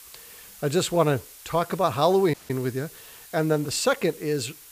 I just want to talk about Halloween with you, and then the second is